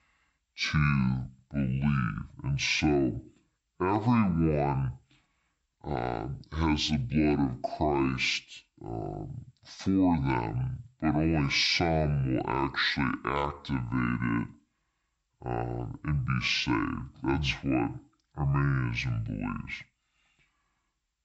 to believe. And so everyone uh, has the blood of Christ um, for them, but only some will actually activate it. Uh, and be saved that's what arminianism believes